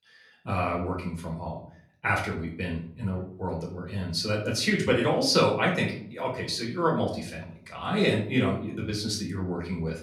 working from home after we've been in the world that we're in. So that's huge. But it also, I think, okay, so you're a multifamily guy, and, you know, the business that you're working with